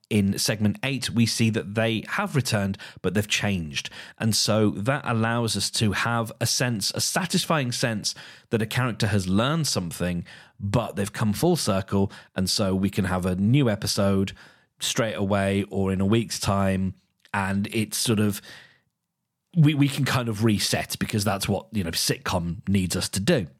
in segment eight, we see that they have returned, but they've changed. And so that allows us to have a sense, a satisfying sense, that a character has learned something, but they've come full circle. And so we can have a new episode straight away or in a week's time. And it's sort of, we, we can kind of reset because that's what, you know, sitcom needs us to do.